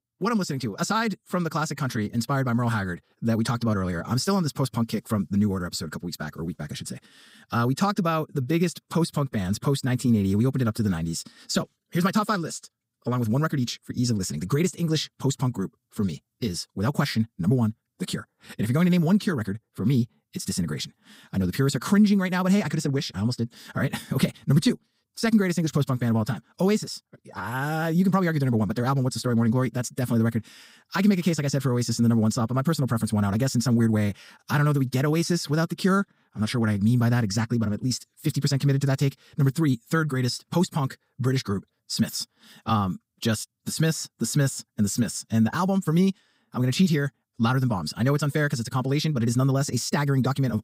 what I'm listening to, aside from the classic country inspired by Merle Haggard that we talked about earlier, I'm still on this post punk kick from the New Order episode a couple weeks back, or a week back, I should say. Uh, we talked about the biggest post punk bands post 1980. We opened it up to the 90s. So here's my top five list, along with one record each for ease of listening. The greatest English post punk group for me is, without question, number one, The Cure. And if you're going to name one cure record for me, it's Disintegration. I know the purists are cringing right now, but hey, I could have said wish. I almost did. All right. Okay. Number two. Second greatest English post punk band of all time, Oasis. Uh, you can probably argue they're number one, but their album, What's the Story Morning Glory, that's definitely the record. I can make a case, like I said, for Oasis in the number one slot, but my personal preference won out. I guess in some weird way, I don't know that we get Oasis without The Cure. I'm not sure what I mean by that exactly, but I'm at least 50% committed to that take. Number three, third greatest post punk British group, Smiths. Um, just. The Smiths, The Smiths and The Smiths. And the album for me, I'm going to cheat here, Louder Than Bombs. I know it's unfair cuz it's a compilation, but it is nonetheless a staggering document of